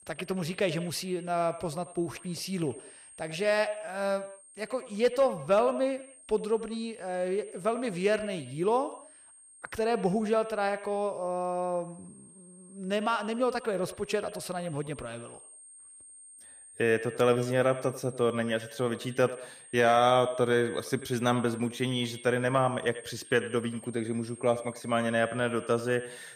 taky tomu říkají, že musí poznat pouštní sílu. Takže jako je to velmi podrobný, velmi věrný dílo, a které bohužel teda jako uh, nemá, nemělo takový rozpočet a to se na něm hodně projevilo. Je to televizní adaptace, to není asi třeba vyčítat. Já tady asi přiznám bez mučení, že tady nemám jak přispět do výjimku, takže můžu klást maximálně nejapné dotazy.